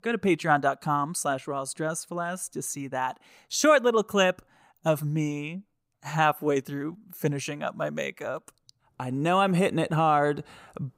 go to patreon.com/rasreeseste to see that. short little clip of me halfway through finishing up my makeup. I know I'm hitting it hard,